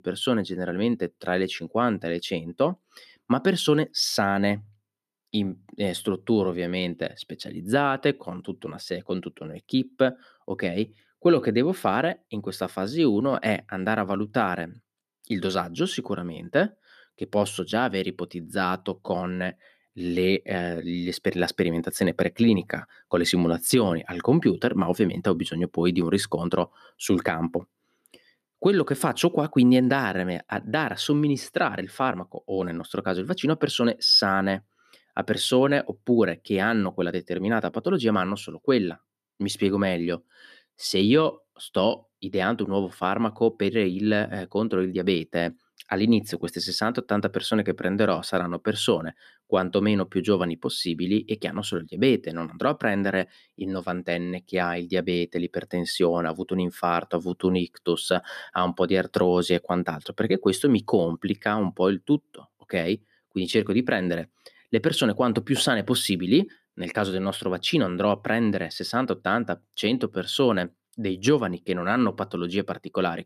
persone generalmente tra le 50 e le 100, ma persone sane, in, in strutture ovviamente specializzate, con tutta una serie, con tutta un'equipe, ok? Quello che devo fare in questa fase 1 è andare a valutare il dosaggio, sicuramente, che posso già aver ipotizzato con le, eh, sper- la sperimentazione preclinica, con le simulazioni al computer, ma ovviamente ho bisogno poi di un riscontro sul campo. Quello che faccio qua quindi è andare a dar, somministrare il farmaco, o nel nostro caso il vaccino, a persone sane, a persone oppure che hanno quella determinata patologia ma hanno solo quella. Mi spiego meglio. Se io sto ideando un nuovo farmaco per il, eh, contro il diabete, all'inizio queste 60-80 persone che prenderò saranno persone quantomeno più giovani possibili e che hanno solo il diabete. Non andrò a prendere il novantenne che ha il diabete, l'ipertensione, ha avuto un infarto, ha avuto un ictus, ha un po' di artrosi e quant'altro, perché questo mi complica un po' il tutto, ok? Quindi cerco di prendere le persone quanto più sane possibili. Nel caso del nostro vaccino andrò a prendere 60, 80, 100 persone, dei giovani che non hanno patologie particolari,